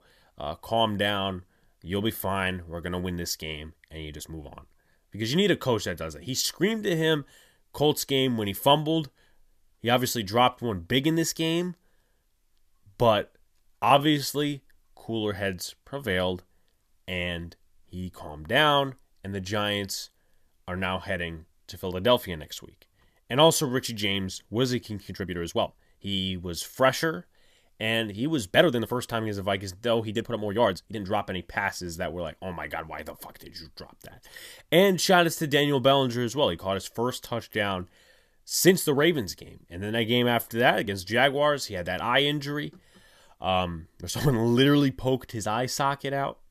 uh, calm down. You'll be fine. We're gonna win this game, and you just move on." Because you need a coach that does it. He screamed at him Colts game when he fumbled. He obviously dropped one big in this game, but obviously cooler heads prevailed, and he calmed down. And the Giants are now heading to Philadelphia next week. And also, Richie James was a key contributor as well. He was fresher and he was better than the first time he was a Vikings, though he did put up more yards. He didn't drop any passes that were like, oh my God, why the fuck did you drop that? And shout outs to Daniel Bellinger as well. He caught his first touchdown since the Ravens game. And then that game after that against Jaguars, he had that eye injury um, where someone literally poked his eye socket out.